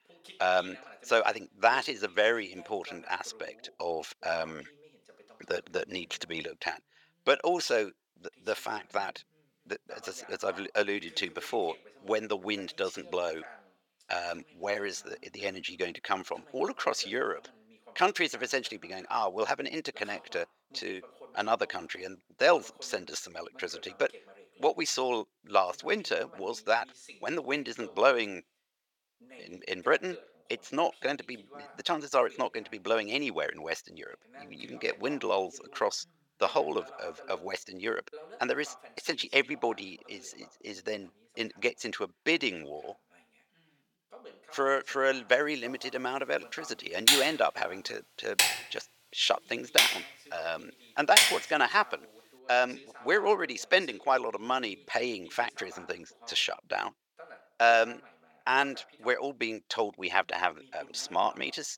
Um, so I think that is a very important aspect of um, that that needs to be looked at. But also the, the fact that, that as, as I've alluded to before, when the wind doesn't blow, um, where is the the energy going to come from? All across Europe, countries have essentially been going, "Ah, we'll have an interconnector to." Another country, and they'll send us some electricity. But what we saw last winter was that when the wind isn't blowing in, in Britain, it's not going to be the chances are it's not going to be blowing anywhere in Western Europe. You, you can get wind lulls across the whole of, of, of Western Europe. And there is essentially everybody is, is, is then in, gets into a bidding war for, for a very limited amount of electricity, and you end up having to, to just shut things down. Um, and that's what's going to happen um we're already spending quite a lot of money paying factories and things to shut down um and we're all being told we have to have um, smart meters